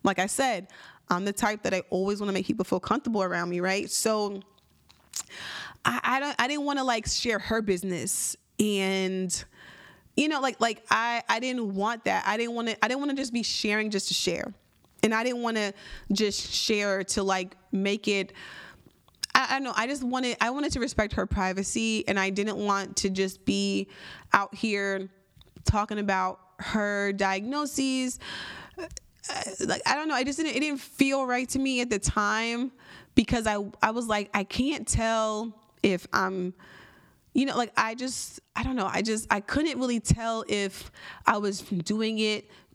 like I said. I'm the type that I always want to make people feel comfortable around me, right? So, I, I don't—I didn't want to like share her business, and you know, like, like I—I I didn't want that. I didn't want to—I didn't want to just be sharing just to share, and I didn't want to just share to like make it. I, I don't know. I just wanted—I wanted to respect her privacy, and I didn't want to just be out here talking about her diagnoses. Like, I don't know. I just didn't. It didn't feel right to me at the time, because I I was like I can't tell if I'm, you know. Like I just I don't know. I just I couldn't really tell if I was doing it